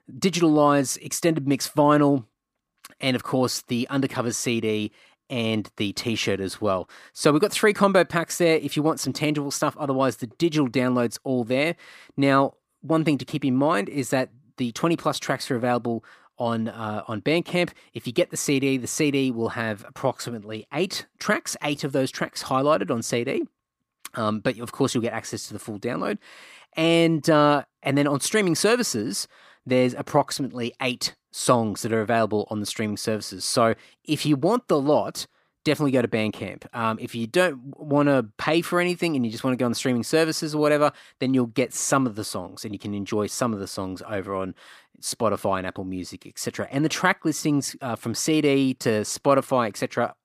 digitalized extended mix vinyl, and of course the undercover CD and the t-shirt as well. So we've got three combo packs there if you want some tangible stuff, otherwise the digital download's all there. Now, one thing to keep in mind is that the 20 plus tracks are available on, uh, on Bandcamp. If you get the CD, the CD will have approximately eight tracks, eight of those tracks highlighted on CD. Um, but of course you'll get access to the full download and uh and then on streaming services there's approximately 8 songs that are available on the streaming services so if you want the lot definitely go to bandcamp um if you don't want to pay for anything and you just want to go on the streaming services or whatever then you'll get some of the songs and you can enjoy some of the songs over on Spotify and Apple Music, etc., and the track listings uh, from CD to Spotify, etc.,